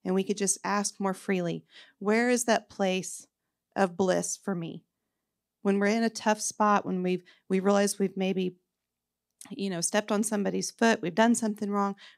and we could just ask more freely where is that place of bliss for me when we're in a tough spot when we've we realize we've maybe you know stepped on somebody's foot we've done something wrong